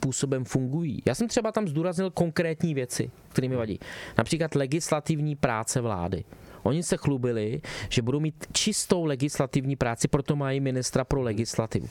fungují. Já jsem třeba tam zdůraznil konkrétní věci, které mi vadí. Například legislativní práce vlády. Oni se chlubili, že budou mít čistou legislativní práci, proto mají ministra pro legislativu.